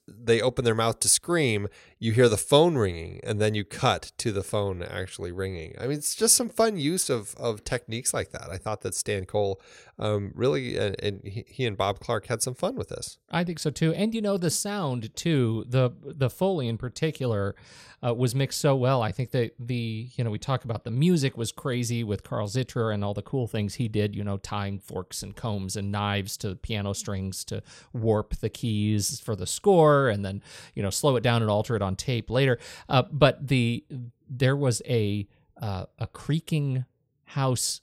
they open their mouth to scream, you hear the phone ringing, and then you cut to the phone actually ringing. I mean, it's just some fun use of, of techniques like that. I thought that Stan Cole, um, really, and, and he and Bob Clark had some fun with this. I think so too. And you know, the sound too, the the foley in particular, uh, was mixed so well. I think that the you know, we talk about the music was crazy with Carl Zittra and all the cool things he did. You know, tying forks and combs and knives to piano strings to warp the keys for the score, and then you know, slow it down and alter it on tape later uh, but the there was a uh a creaking house